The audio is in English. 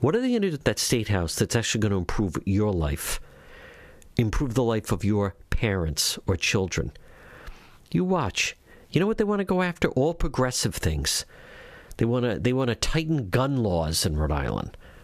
What are they going to do at that state house? That's actually going to improve your life, improve the life of your parents or children. You watch. You know what they want to go after? All progressive things. They want to. They want to tighten gun laws in Rhode Island.